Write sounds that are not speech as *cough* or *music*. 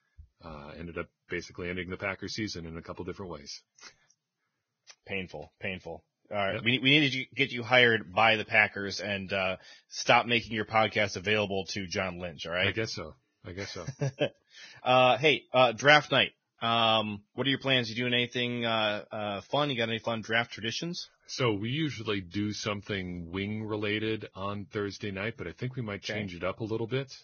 Uh, ended up basically ending the Packers season in a couple different ways. Painful, painful. All right. Yep. We, we need to get you hired by the Packers and uh, stop making your podcast available to John Lynch. All right. I guess so. I guess so. *laughs* uh, hey, uh, draft night um what are your plans you doing anything uh uh fun you got any fun draft traditions so we usually do something wing related on thursday night but i think we might okay. change it up a little bit